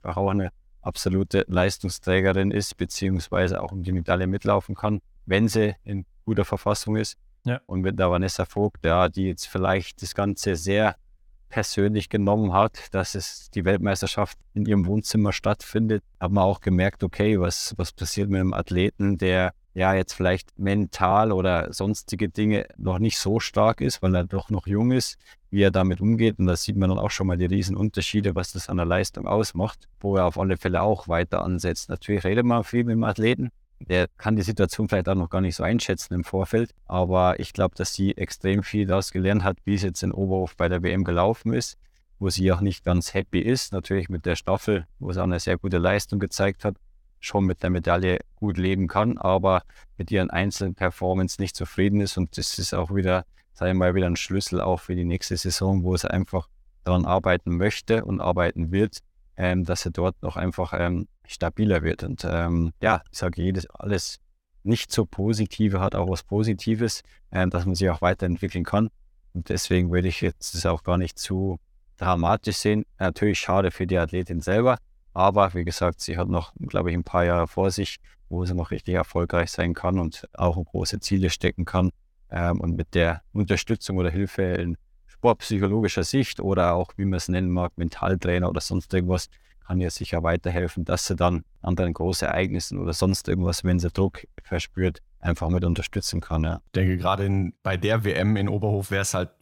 auch eine absolute Leistungsträgerin ist, beziehungsweise auch um die Medaille mitlaufen kann, wenn sie in guter Verfassung ist. Ja. Und mit der Vanessa Vogt, ja, die jetzt vielleicht das Ganze sehr persönlich genommen hat, dass es die Weltmeisterschaft in ihrem Wohnzimmer stattfindet, hat man auch gemerkt, okay, was, was passiert mit einem Athleten, der ja jetzt vielleicht mental oder sonstige Dinge noch nicht so stark ist, weil er doch noch jung ist, wie er damit umgeht. Und da sieht man dann auch schon mal die riesen Unterschiede, was das an der Leistung ausmacht, wo er auf alle Fälle auch weiter ansetzt. Natürlich redet man viel mit dem Athleten. Der kann die Situation vielleicht auch noch gar nicht so einschätzen im Vorfeld. Aber ich glaube, dass sie extrem viel daraus gelernt hat, wie es jetzt in Oberhof bei der WM gelaufen ist, wo sie auch nicht ganz happy ist, natürlich mit der Staffel, wo sie auch eine sehr gute Leistung gezeigt hat. Schon mit der Medaille gut leben kann, aber mit ihren einzelnen Performance nicht zufrieden ist. Und das ist auch wieder, sage ich mal, wieder ein Schlüssel auch für die nächste Saison, wo es einfach daran arbeiten möchte und arbeiten wird, ähm, dass er dort noch einfach ähm, stabiler wird. Und ähm, ja, ich sage, jedes alles nicht so positive hat auch was Positives, ähm, dass man sich auch weiterentwickeln kann. Und deswegen würde ich jetzt das auch gar nicht zu dramatisch sehen. Natürlich schade für die Athletin selber. Aber, wie gesagt, sie hat noch, glaube ich, ein paar Jahre vor sich, wo sie noch richtig erfolgreich sein kann und auch große Ziele stecken kann. Und mit der Unterstützung oder Hilfe in sportpsychologischer Sicht oder auch, wie man es nennen mag, Mentaltrainer oder sonst irgendwas, kann ihr sicher weiterhelfen, dass sie dann anderen großen Ereignissen oder sonst irgendwas, wenn sie Druck verspürt, einfach mit unterstützen kann. Ja. Ich denke, gerade in, bei der WM in Oberhof wäre es halt